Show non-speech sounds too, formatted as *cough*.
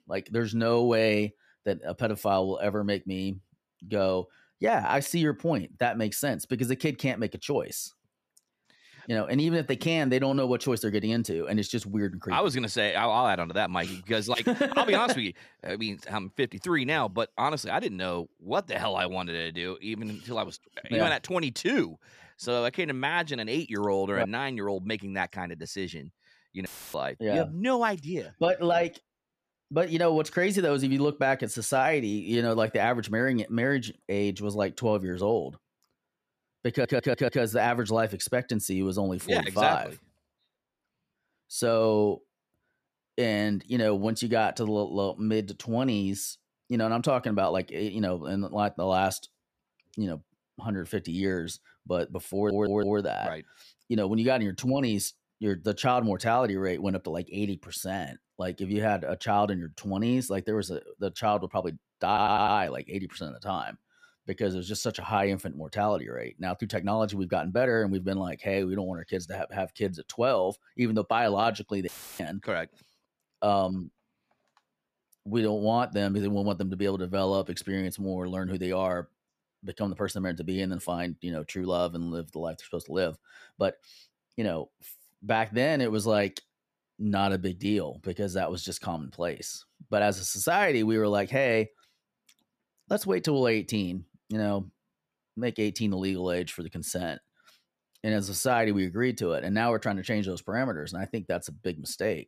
Like, there's no way that a pedophile will ever make me go, Yeah, I see your point. That makes sense because a kid can't make a choice you know and even if they can they don't know what choice they're getting into and it's just weird and crazy i was gonna say I'll, I'll add on to that Mikey, because like *laughs* i'll be honest with you i mean i'm 53 now but honestly i didn't know what the hell i wanted to do even until i was even yeah. you know, at 22 so i can't imagine an eight-year-old or yeah. a nine-year-old making that kind of decision you know life yeah. you have no idea but like but you know what's crazy though is if you look back at society you know like the average marrying marriage age was like 12 years old because the average life expectancy was only forty-five. Yeah, exactly. So, and you know, once you got to the little, little, mid to twenties, you know, and I'm talking about like you know, in like the last, you know, hundred fifty years, but before that, right. you know, when you got in your twenties, your the child mortality rate went up to like eighty percent. Like, if you had a child in your twenties, like there was a the child would probably die like eighty percent of the time because there's just such a high infant mortality rate now through technology we've gotten better and we've been like hey we don't want our kids to have, have kids at 12 even though biologically they can correct um we don't want them because we want them to be able to develop experience more learn who they are become the person they're meant to be and then find you know true love and live the life they're supposed to live but you know back then it was like not a big deal because that was just commonplace but as a society we were like hey let's wait till 18 you know make 18 the legal age for the consent and as a society we agreed to it and now we're trying to change those parameters and I think that's a big